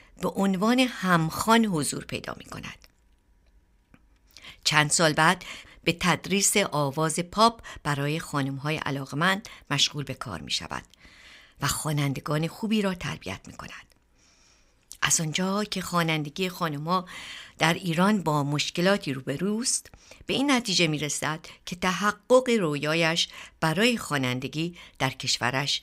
به عنوان همخان حضور پیدا می کند. چند سال بعد به تدریس آواز پاپ برای خانم های مشغول به کار می شود و خوانندگان خوبی را تربیت می کند. از آنجا که خوانندگی خانما در ایران با مشکلاتی روبروست به این نتیجه می رسد که تحقق رویایش برای خوانندگی در کشورش